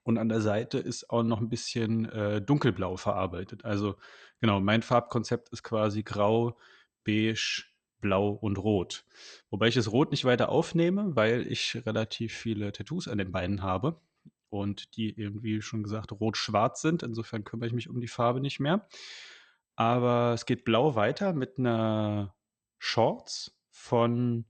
Und an der Seite ist auch noch ein bisschen äh, dunkelblau verarbeitet. Also genau, mein Farbkonzept ist quasi grau, beige, blau und rot. Wobei ich das Rot nicht weiter aufnehme, weil ich relativ viele Tattoos an den Beinen habe und die irgendwie schon gesagt rot-schwarz sind. Insofern kümmere ich mich um die Farbe nicht mehr. Aber es geht blau weiter mit einer Shorts von